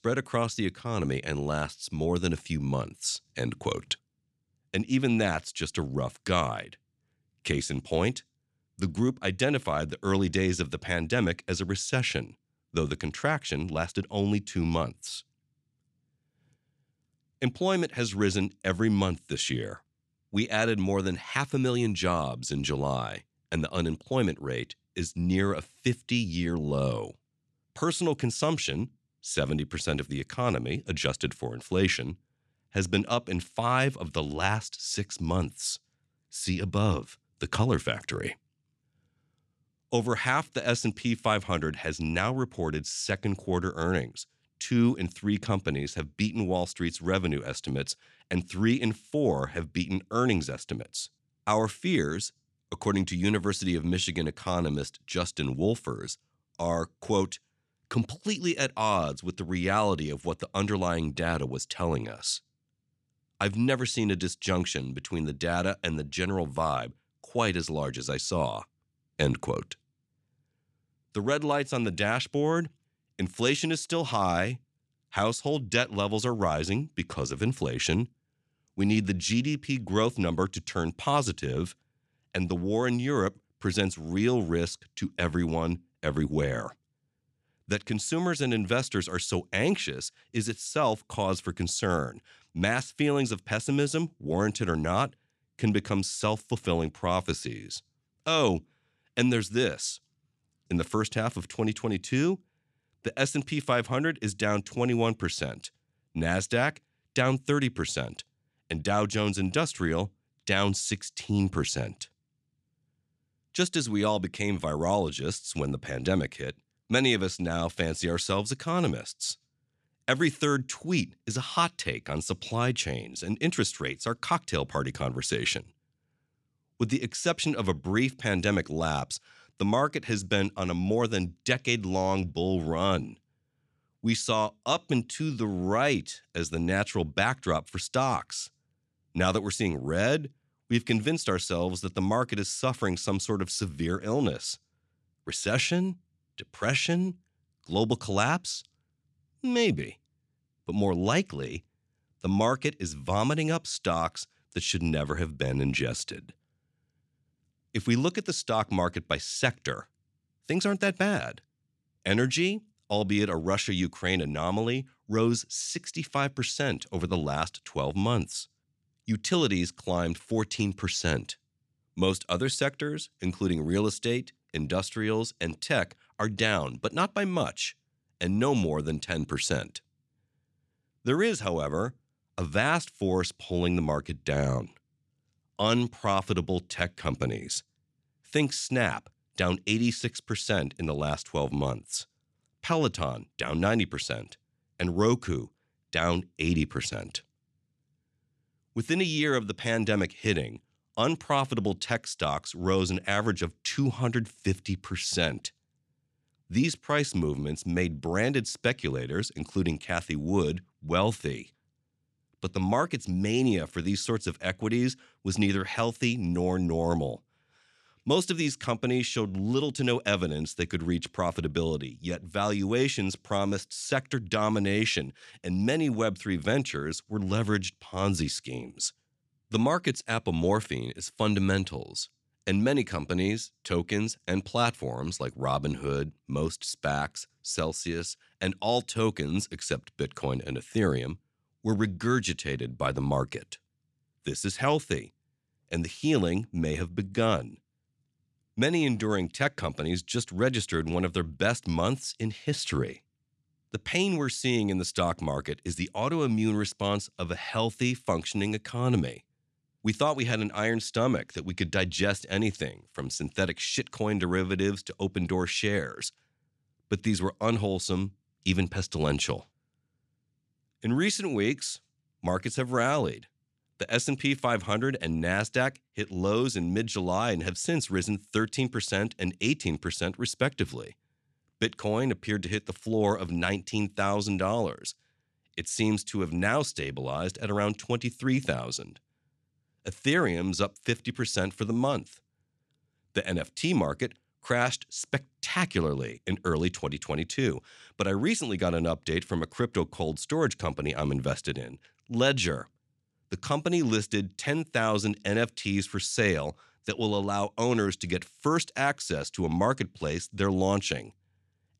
across the economy and lasts more than a few months, end quote. And even that's just a rough guide. Case in point, the group identified the early days of the pandemic as a recession, though the contraction lasted only two months. Employment has risen every month this year. We added more than half a million jobs in July, and the unemployment rate is near a 50 year low. Personal consumption, 70% of the economy adjusted for inflation, has been up in five of the last six months. See above the Color Factory over half the s&p 500 has now reported second quarter earnings. two in three companies have beaten wall street's revenue estimates, and three in four have beaten earnings estimates. our fears, according to university of michigan economist justin wolfer's, are quote, completely at odds with the reality of what the underlying data was telling us. i've never seen a disjunction between the data and the general vibe quite as large as i saw. end quote the red lights on the dashboard, inflation is still high, household debt levels are rising because of inflation. We need the GDP growth number to turn positive, and the war in Europe presents real risk to everyone everywhere. That consumers and investors are so anxious is itself cause for concern. Mass feelings of pessimism, warranted or not, can become self-fulfilling prophecies. Oh, and there's this in the first half of 2022, the S&P 500 is down 21 percent, Nasdaq down 30 percent, and Dow Jones Industrial down 16 percent. Just as we all became virologists when the pandemic hit, many of us now fancy ourselves economists. Every third tweet is a hot take on supply chains and interest rates. Our cocktail party conversation, with the exception of a brief pandemic lapse. The market has been on a more than decade long bull run. We saw up and to the right as the natural backdrop for stocks. Now that we're seeing red, we've convinced ourselves that the market is suffering some sort of severe illness. Recession? Depression? Global collapse? Maybe. But more likely, the market is vomiting up stocks that should never have been ingested. If we look at the stock market by sector, things aren't that bad. Energy, albeit a Russia Ukraine anomaly, rose 65% over the last 12 months. Utilities climbed 14%. Most other sectors, including real estate, industrials, and tech, are down, but not by much, and no more than 10%. There is, however, a vast force pulling the market down. Unprofitable tech companies. Think Snap, down 86% in the last 12 months, Peloton, down 90%, and Roku, down 80%. Within a year of the pandemic hitting, unprofitable tech stocks rose an average of 250%. These price movements made branded speculators, including Kathy Wood, wealthy. But the market's mania for these sorts of equities was neither healthy nor normal. Most of these companies showed little to no evidence they could reach profitability, yet valuations promised sector domination, and many Web3 ventures were leveraged Ponzi schemes. The market's apomorphine is fundamentals, and many companies, tokens, and platforms like Robinhood, most SPACs, Celsius, and all tokens except Bitcoin and Ethereum. Were regurgitated by the market. This is healthy, and the healing may have begun. Many enduring tech companies just registered one of their best months in history. The pain we're seeing in the stock market is the autoimmune response of a healthy, functioning economy. We thought we had an iron stomach that we could digest anything from synthetic shitcoin derivatives to open door shares, but these were unwholesome, even pestilential. In recent weeks, markets have rallied. The S&P 500 and Nasdaq hit lows in mid-July and have since risen 13% and 18% respectively. Bitcoin appeared to hit the floor of $19,000. It seems to have now stabilized at around $23,000. Ethereum's up 50% for the month. The NFT market crashed spectacularly. Spectacularly in early 2022, but I recently got an update from a crypto cold storage company I'm invested in, Ledger. The company listed 10,000 NFTs for sale that will allow owners to get first access to a marketplace they're launching